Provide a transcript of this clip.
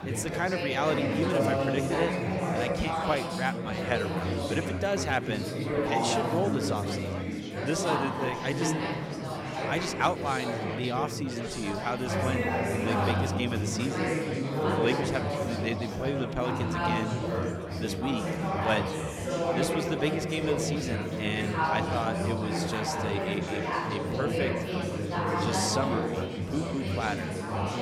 It's the kind of reality, even if I predicted it, that I can't quite wrap my head around. But if it does happen, heads should roll this off season. This, uh, the, the, I just, I just outlined the off season to you. How this went in the biggest game of the season. Uh, the Lakers have they, they play the Pelicans again this week, but this was the biggest game of the season, and I thought it was just a a a, a perfect, just summary poo-poo platter